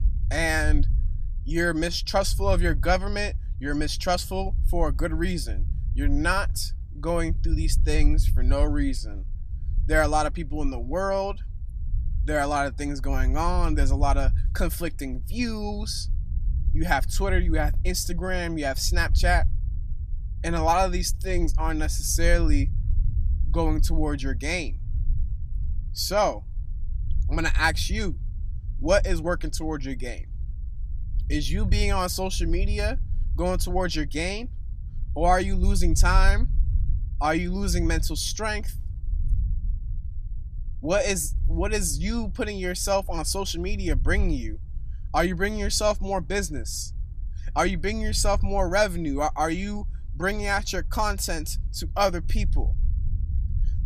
and you're mistrustful of your government, you're mistrustful for a good reason. You're not going through these things for no reason. There are a lot of people in the world. There are a lot of things going on. There's a lot of conflicting views. You have Twitter, you have Instagram, you have Snapchat. And a lot of these things aren't necessarily going towards your game. So I'm going to ask you what is working towards your game? Is you being on social media? going towards your gain or are you losing time are you losing mental strength what is what is you putting yourself on social media bringing you are you bringing yourself more business are you bringing yourself more revenue are you bringing out your content to other people